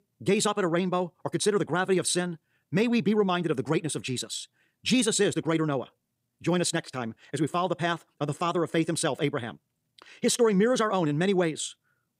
Gaze up at a rainbow or consider the gravity of sin, may we be reminded of the greatness of Jesus. Jesus is the greater Noah. Join us next time as we follow the path of the father of faith himself, Abraham. His story mirrors our own in many ways.